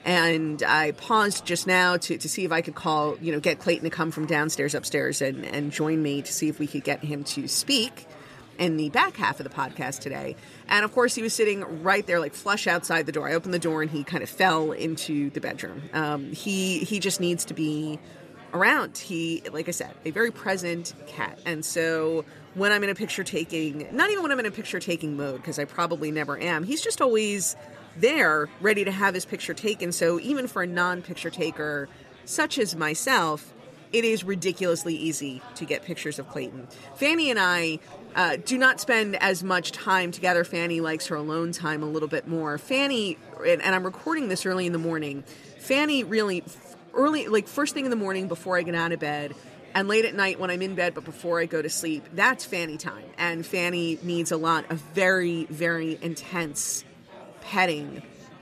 and i paused just now to to see if i could call you know get clayton to come from downstairs upstairs and and join me to see if we could get him to speak in the back half of the podcast today and of course he was sitting right there like flush outside the door i opened the door and he kind of fell into the bedroom um, he he just needs to be around he like i said a very present cat and so when i'm in a picture taking not even when i'm in a picture taking mode because i probably never am he's just always there ready to have his picture taken so even for a non-picture taker such as myself it is ridiculously easy to get pictures of clayton fanny and i uh do not spend as much time together fanny likes her alone time a little bit more fanny and, and i'm recording this early in the morning fanny really f- early like first thing in the morning before i get out of bed and late at night when i'm in bed but before i go to sleep that's fanny time and fanny needs a lot of very very intense petting